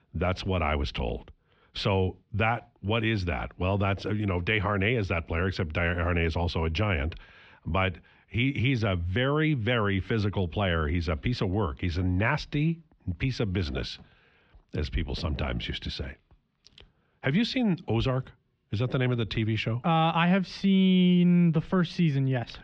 That's what I was told. So that what is that? Well, that's you know DeHarnay is that player, except Harnay is also a giant. But he he's a very very physical player. He's a piece of work. He's a nasty piece of business, as people sometimes used to say. Have you seen Ozark? Is that the name of the TV show? Uh, I have seen the first season. Yes,